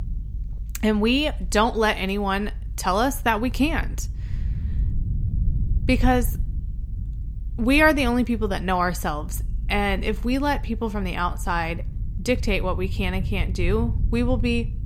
and we don't let anyone tell us that we can't. Because we are the only people that know ourselves. And if we let people from the outside dictate what we can and can't do, we will be